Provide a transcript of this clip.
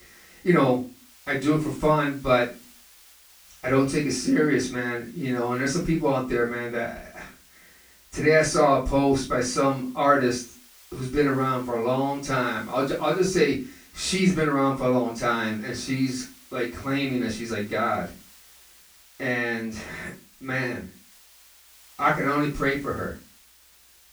you know i do it for fun but i don't take it serious man you know and there's some people out there man that today i saw a post by some artist who's been around for a long time i'll, ju- I'll just say she's been around for a long time and she's like claiming that she's like god and man, I can only pray for her.